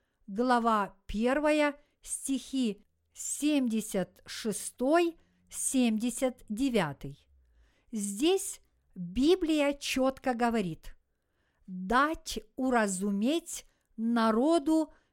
глава 1, стихи 76-79. Здесь Библия четко говорит «дать уразуметь народу